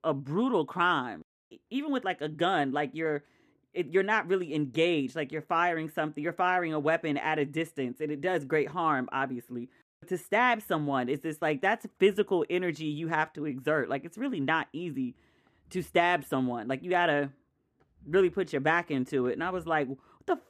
a brutal crime. Even with like a gun, like you're it, you're not really engaged. Like you're firing something. You're firing a weapon at a distance, and it does great harm. Obviously, But to stab someone is this like that's physical energy you have to exert. Like it's really not easy." to stab someone like you gotta really put your back into it and i was like what the